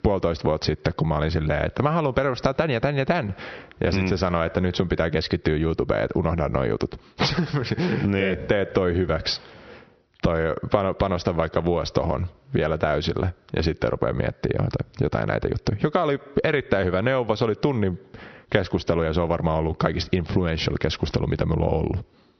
puolitoista vuotta sitten, kun mä olin silleen, että mä haluan perustaa tän ja tän ja tämän. Ja sitten mm. se sanoi, että nyt sun pitää keskittyä YouTubeen, että unohda nuo jutut. niin. tee toi hyväksi. Toi, panosta vaikka vuosi tohon vielä täysillä. Ja sitten rupeaa miettimään jotain näitä juttuja. Joka oli erittäin hyvä neuvo. Se oli tunnin keskustelu ja se on varmaan ollut kaikista influential keskustelu, mitä mulla on ollut.